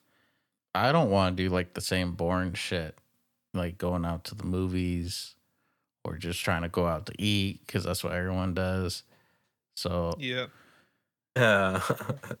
i don't want to do like the same boring shit like going out to the movies or just trying to go out to eat because that's what everyone does so